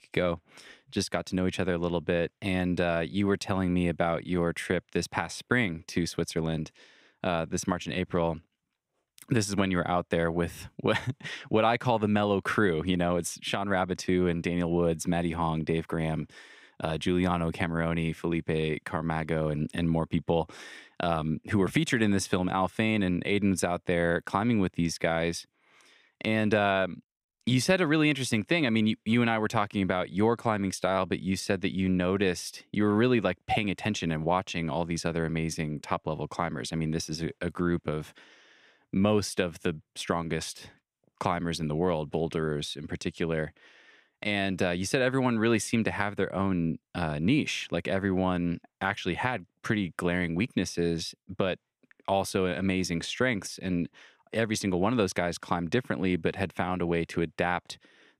ago just got to know each other a little bit and uh, you were telling me about your trip this past spring to switzerland uh, this march and april this is when you were out there with what, what I call the mellow crew. You know, it's Sean Rabatou and Daniel Woods, Maddie Hong, Dave Graham, uh, Giuliano Cameroni, Felipe Carmago, and, and more people um, who were featured in this film, Al Fain And Aiden's out there climbing with these guys. And uh, you said a really interesting thing. I mean, you, you and I were talking about your climbing style, but you said that you noticed you were really like paying attention and watching all these other amazing top level climbers. I mean, this is a, a group of. Most of the strongest climbers in the world, boulders in particular. And uh, you said everyone really seemed to have their own uh, niche. Like everyone actually had pretty glaring weaknesses, but also amazing strengths. And every single one of those guys climbed differently, but had found a way to adapt